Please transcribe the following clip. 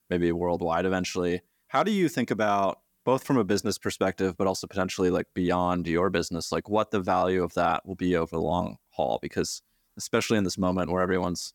maybe worldwide eventually how do you think about both from a business perspective but also potentially like beyond your business like what the value of that will be over the long haul because especially in this moment where everyone's